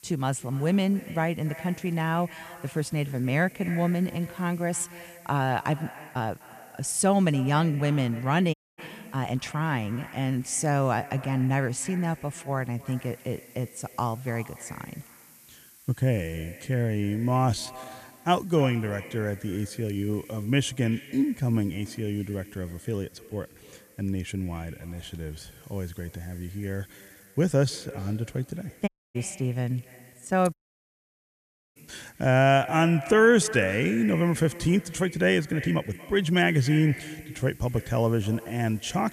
two muslim women right in the country now the first native american woman in congress uh, i've uh, so many young women running uh, and trying. And so, uh, again, never seen that before. And I think it, it, it's all a very good sign. Okay. Carrie Moss, outgoing director at the ACLU of Michigan, incoming ACLU director of affiliate support and nationwide initiatives. Always great to have you here with us on Detroit Today. Thank you, Stephen. So appreciate Uh, on Thursday, November 15th, Detroit Today is going to team up with Bridge Magazine, Detroit Public Television, and